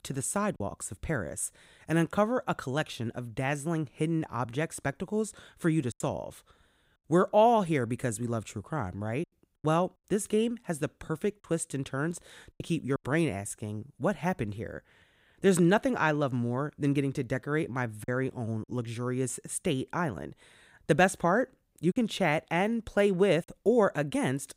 to the sidewalks of Paris and uncover a collection of dazzling hidden object spectacles for you to solve. We're all here because we love true crime, right? Well, this game has the perfect twists and turns to keep your brain asking, what happened here? There's nothing I love more than getting to decorate my very own luxurious state island. The best part? You can chat and play with or against